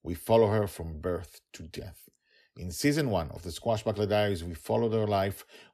We follow her from birth to death. In season one of the Squashbuckler Diaries, we followed her life